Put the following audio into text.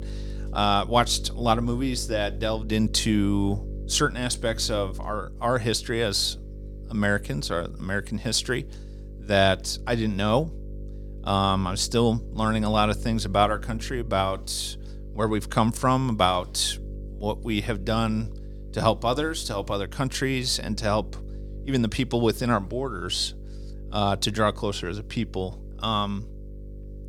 uh, watched a lot of movies that delved into certain aspects of our our history as americans our american history that I didn't know. I'm um, still learning a lot of things about our country, about where we've come from, about what we have done to help others, to help other countries, and to help even the people within our borders uh, to draw closer as a people. Um,